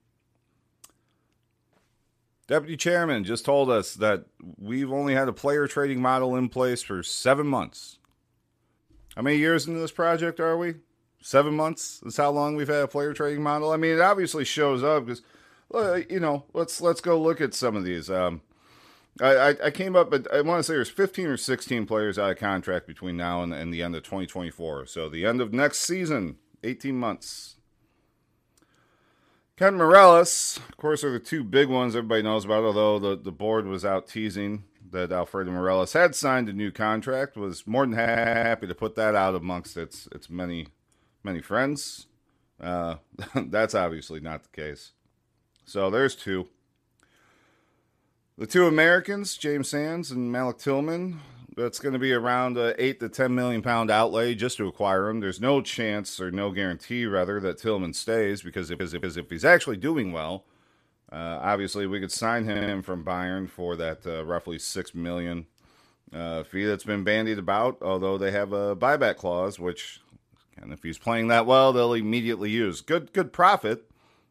Deputy chairman just told us that we've only had a player trading model in place for seven months. How many years into this project are we? Seven months is how long we've had a player trading model. I mean, it obviously shows up because well, you know, let's let's go look at some of these. Um I, I, I came up, but I want to say there's fifteen or sixteen players out of contract between now and, and the end of 2024. So the end of next season, 18 months. Ken Morales, of course, are the two big ones everybody knows about, although the, the board was out teasing that Alfredo Morales had signed a new contract, was more than happy to put that out amongst its its many. Many friends. Uh, that's obviously not the case. So there's two. The two Americans, James Sands and Malik Tillman, that's going to be around a 8 to 10 million pound outlay just to acquire him. There's no chance or no guarantee, rather, that Tillman stays because if he's actually doing well, uh, obviously we could sign him from Bayern for that uh, roughly 6 million uh, fee that's been bandied about, although they have a buyback clause, which. And if he's playing that well, they'll immediately use good good profit.